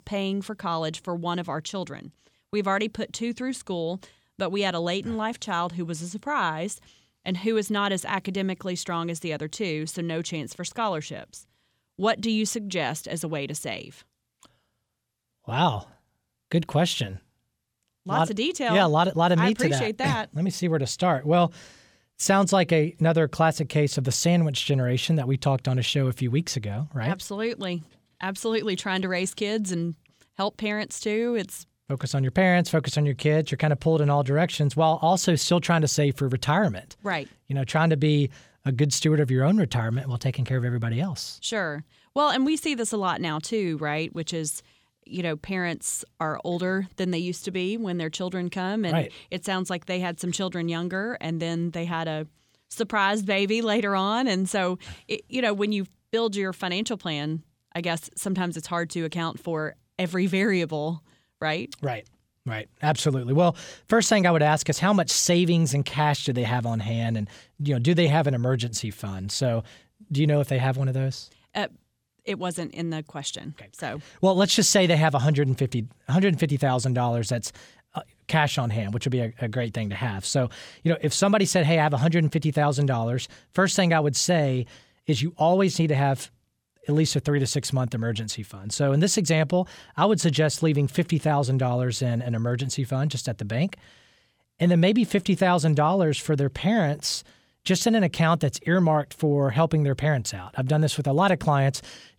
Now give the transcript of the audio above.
paying for college for one of our children. We've already put two through school, but we had a late in life child who was a surprise and who is not as academically strong as the other two, so no chance for scholarships what do you suggest as a way to save? Wow. Good question. Lots lot of, of detail. Yeah, a lot of, lot of I meat appreciate to that. that. Let me see where to start. Well, sounds like a, another classic case of the sandwich generation that we talked on a show a few weeks ago, right? Absolutely. Absolutely. Trying to raise kids and help parents, too. It's... Focus on your parents, focus on your kids. You're kind of pulled in all directions, while also still trying to save for retirement. Right. You know, trying to be a good steward of your own retirement while taking care of everybody else. Sure. Well, and we see this a lot now too, right? Which is, you know, parents are older than they used to be when their children come. And right. it sounds like they had some children younger and then they had a surprise baby later on. And so, it, you know, when you build your financial plan, I guess sometimes it's hard to account for every variable, right? Right. Right. Absolutely. Well, first thing I would ask is how much savings and cash do they have on hand and you know, do they have an emergency fund? So, do you know if they have one of those? Uh, it wasn't in the question. Okay, so, great. well, let's just say they have $150,000 $150, that's cash on hand, which would be a, a great thing to have. So, you know, if somebody said, "Hey, I have $150,000." First thing I would say is you always need to have at least a three to six month emergency fund. So, in this example, I would suggest leaving $50,000 in an emergency fund just at the bank, and then maybe $50,000 for their parents just in an account that's earmarked for helping their parents out. I've done this with a lot of clients,